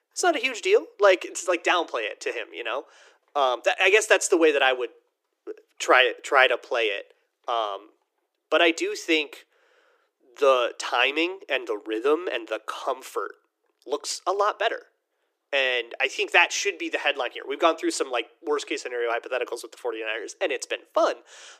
it's not a huge deal. Like it's like downplay it to him, you know. Um, that, I guess that's the way that I would try try to play it. Um, but I do think the timing and the rhythm and the comfort looks a lot better. And I think that should be the headline here. We've gone through some like worst case scenario hypotheticals with the 49ers and it's been fun.